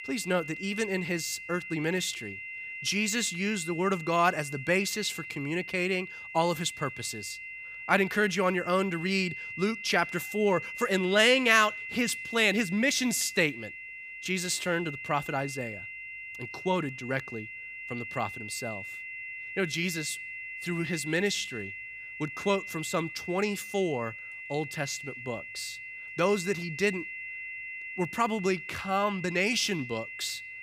Please note that even in his earthly ministry, Jesus used the Word of God as the basis for communicating all of His purposes. I'd encourage you on your own to read Luke chapter 4, for in laying out His plan, His mission statement, Jesus turned to the prophet Isaiah and quoted directly from the prophet himself. You know, Jesus, through His ministry, would quote from some 24 Old Testament books. Those that He didn't were probably combination books